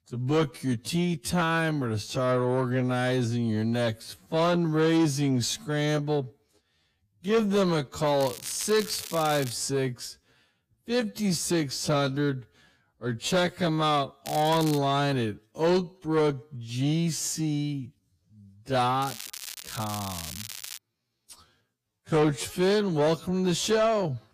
to book your tea time or to start organizing your next fundraising scramble give them a call at 656 5600 or check them out online at oakbrookgc.com coach finn welcome to the show